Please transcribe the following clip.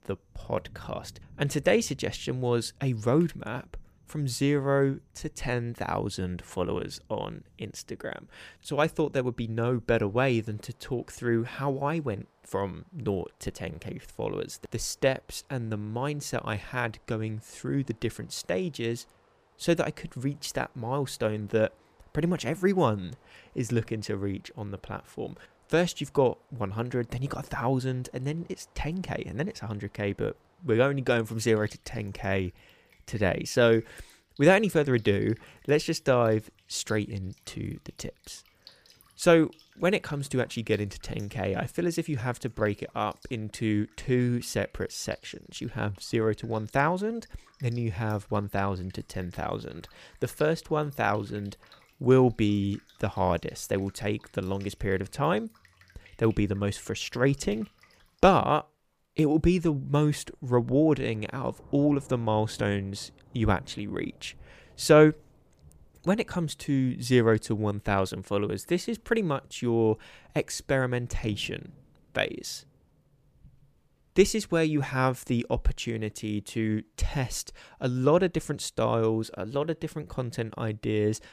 the podcast. And today's suggestion was a roadmap from zero to ten thousand followers on Instagram. So I thought there would be no better way than to talk through how I went from naught to ten k followers, the steps and the mindset I had going through the different stages. So, that I could reach that milestone that pretty much everyone is looking to reach on the platform. First, you've got 100, then you've got 1,000, and then it's 10K, and then it's 100K, but we're only going from zero to 10K today. So, without any further ado, let's just dive straight into the tips. So, when it comes to actually getting to 10K, I feel as if you have to break it up into two separate sections. You have zero to 1000, then you have 1000 to 10,000. The first 1000 will be the hardest. They will take the longest period of time. They'll be the most frustrating, but it will be the most rewarding out of all of the milestones you actually reach. So, when it comes to zero to 1,000 followers, this is pretty much your experimentation phase. This is where you have the opportunity to test a lot of different styles, a lot of different content ideas,